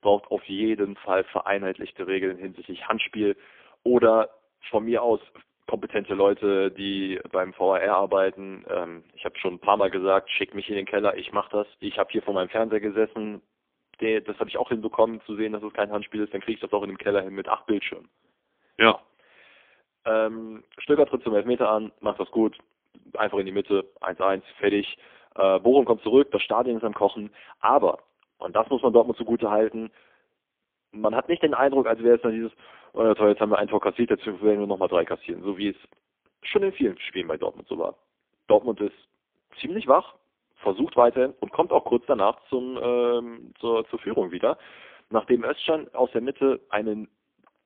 braucht auf jeden Fall vereinheitlichte Regeln hinsichtlich Handspiel. Oder von mir aus. Kompetente Leute, die beim VRR arbeiten. Ähm, ich habe schon ein paar Mal gesagt, schickt mich in den Keller, ich mache das. Ich habe hier vor meinem Fernseher gesessen. Das habe ich auch hinbekommen, zu sehen, dass es das kein Handspiel ist. Dann kriege ich das auch in dem Keller hin mit acht Bildschirmen. Ja. ja. Ähm, Stöger tritt zum Elfmeter an, macht das gut. Einfach in die Mitte. 1-1, fertig. Äh, Bohrung kommt zurück. Das Stadion ist am Kochen. Aber, und das muss man Dortmund zugute halten, man hat nicht den Eindruck, als wäre es dann dieses. Oh ja, toll, jetzt haben wir ein Tor kassiert, jetzt werden wir nochmal drei kassieren. So wie es schon in vielen Spielen bei Dortmund so war. Dortmund ist ziemlich wach, versucht weiterhin und kommt auch kurz danach zum, ähm, zur, zur Führung wieder. Nachdem Östjan aus der Mitte einen